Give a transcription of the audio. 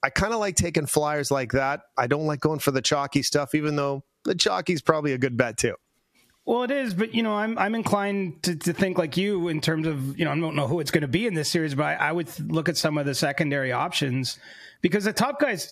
I kind of like taking flyers like that. I don't like going for the chalky stuff, even though the chalky's probably a good bet, too. Well, it is, but you know, I'm I'm inclined to, to think like you in terms of you know I don't know who it's going to be in this series, but I, I would look at some of the secondary options because the top guys